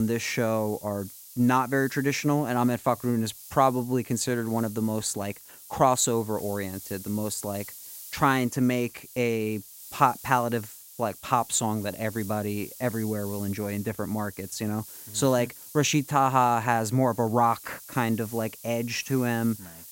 this show are not very traditional, and Ahmed Fakroun is probably considered one of the most, like, crossover-oriented, the most, like, trying to make a palliative, like, pop song that everybody everywhere will enjoy in different markets, you know? Mm-hmm. So, like, Rashid Taha has more of a rock kind of, like, edge to him, nice.